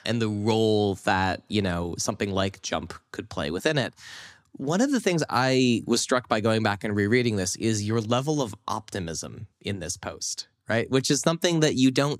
and the role that you know something like Jump could play within it. One of the things I was struck by going back and rereading this is your level of optimism in this post right which is something that you don't